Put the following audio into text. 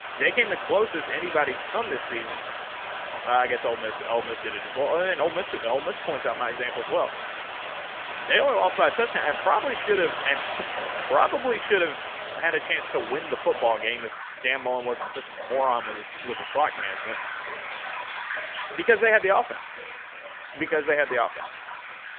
they came the closest anybody's come this season I guess Ole Miss, Ole Miss did it as well, and Ole Miss, Ole Miss points out my example as well. They only lost by a touchdown, and probably should have, and probably should have had a chance to win the football game if Dan Mullen wasn't such a moron with his with his clock management. Because they had the offense, because they had the offense,